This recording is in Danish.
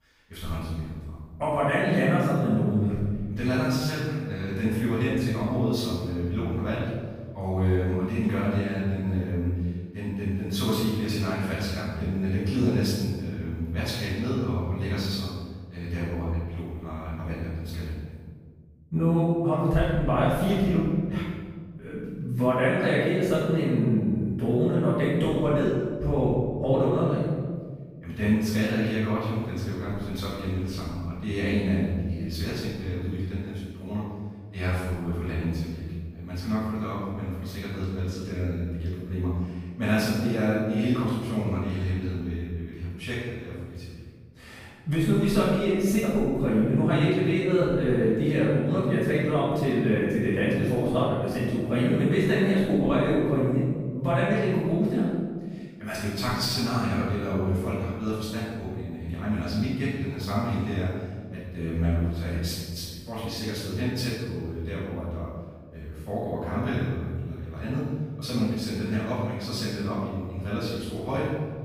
efterhånden, som vi kommer frem. Og hvordan lander sådan en drone? Jamen, den lander af sig selv. Øh, den flyver hen til et område, som øh, piloten har valgt. Og, øh, og det, den gør, det er, at den, øh, den, den, den så at sige bliver sin egen faldskærm. Den, den glider næsten øh, værtskalt ned og, og lægger sig så øh, der, hvor at piloten har, har valgt, at den skal lande hen. Nu har du fortalt, den vejer 4 kilo. Ja. Hvordan reagerer sådan en drone, når den dumper ned på hårdt underlag? Jamen, den skal reagere godt jo. Den skal jo gerne kunne sendes op igen med det samme. Og det er en af de svære ting ved at udvikle den her type droner det er at få landingen til at virke. Man skal nok få det op, men at få det sikkert ned, det er altid der, det giver problemer. Men altså, det er, det er hele konstruktionen, og det er hele hemmeligheden ved, ved det her projekt her, det er at få det til at virke. Hvis nu vi så lige ser på Ukraine, nu har I ikke leveret øh, de her droner, vi har talt om, til, øh, til det danske forsvar, der bliver sendt til Ukraine, men hvis den her skulle operere i Ukraine, hvordan ville den kunne bruges der? Jamen altså, det er jo et taktisk scenarie, og det er der jo folk, der har bedre forstand på, end, end jeg, men altså mit gæt i den her sammenhæng, det er, at øh, man vil kunne tage et, et, et forholdsvis sikkert sted hen, tæt på øh, der hvor der øh, foregår kampe eller, eller eller andet, og så man kan sende den her op, man kan så sende den op i en, i en relativt stor højde,